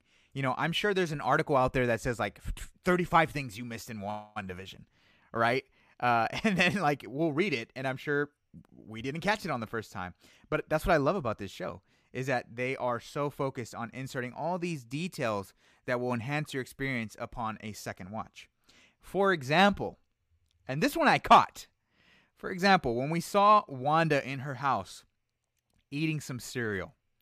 You know, I'm sure there's an article out there that says like 35 things you missed in WandaVision, right? Uh, and then, like, we'll read it, and I'm sure we didn't catch it on the first time. But that's what I love about this show is that they are so focused on inserting all these details that will enhance your experience upon a second watch. For example, and this one I caught. For example, when we saw Wanda in her house eating some cereal,